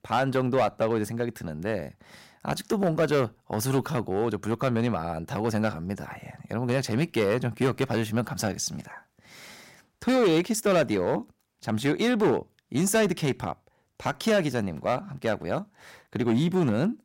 반 정도 왔다고 이제 생각이 드는데 아직도 뭔가 저 어수룩하고 저 부족한 면이 많다고 생각합니다 예. 여러분 그냥 재밌게 좀 귀엽게 봐주시면 감사하겠습니다 토요일 키스더라디오 잠시 후 1부 인사이드 케이팝 박희아 기자님과 함께하고요 그리고 2부는